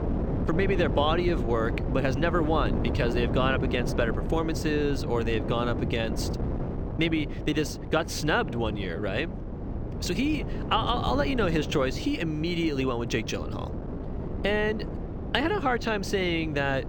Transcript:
for maybe their body of work but has never won because they've gone up against better performances or they've gone up against maybe they just got snubbed one year, right? So, he, I'll, I'll let you know his choice. He immediately went with Jake Gyllenhaal. And I had a hard time saying that.